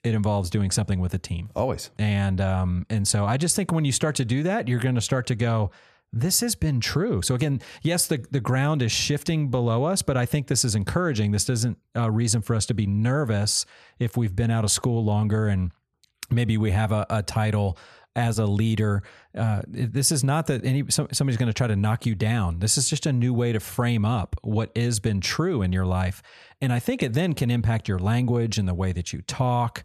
it involves doing something with a team always and um and so I just think when you start to do that, you're gonna start to go. This has been true. So again, yes, the, the ground is shifting below us, but I think this is encouraging. This does not a reason for us to be nervous if we've been out of school longer and maybe we have a, a title as a leader. Uh, this is not that any somebody's going to try to knock you down. This is just a new way to frame up what has been true in your life, and I think it then can impact your language and the way that you talk.